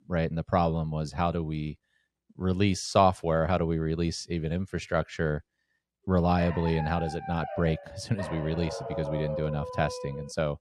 right and the problem was how do we release software how do we release even infrastructure reliably and how does it not break as soon as we release it because we didn't do enough testing and so